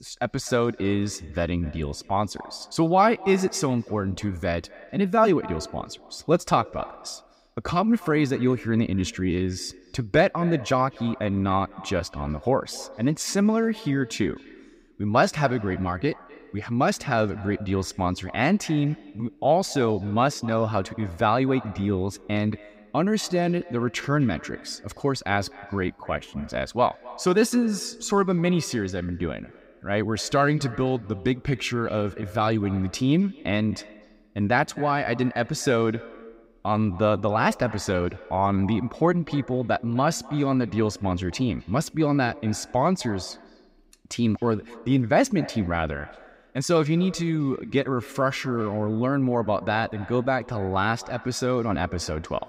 episode is vetting deal sponsors. So why is it so important to vet and evaluate deal sponsors? Let's talk about this. A common phrase that you'll hear in the industry is to bet on the jockey and not just on the horse. And it's similar here too. We must have a great market. We must have a great deal sponsor and team. We also must know how to evaluate deals and understand the return metrics. Of course, ask great questions as well. So this is sort of a mini series I've been doing, right? We're starting to build the big picture of evaluating the team and and that's why I did an episode on the, the last episode, on the important people that must be on the deal sponsor team, must be on that in sponsors team or the investment team, rather. And so, if you need to get a refresher or learn more about that, then go back to last episode on episode